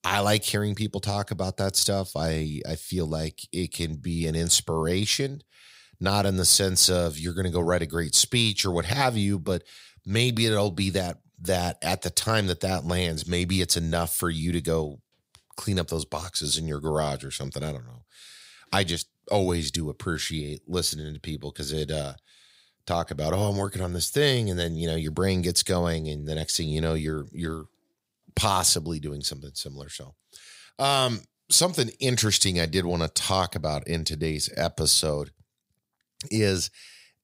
I like hearing people talk about that stuff. I I feel like it can be an inspiration. Not in the sense of you're going to go write a great speech or what have you, but maybe it'll be that that at the time that that lands, maybe it's enough for you to go clean up those boxes in your garage or something, I don't know. I just always do appreciate listening to people cuz it, uh talk about, "Oh, I'm working on this thing," and then, you know, your brain gets going and the next thing you know, you're you're possibly doing something similar so. Um something interesting I did want to talk about in today's episode is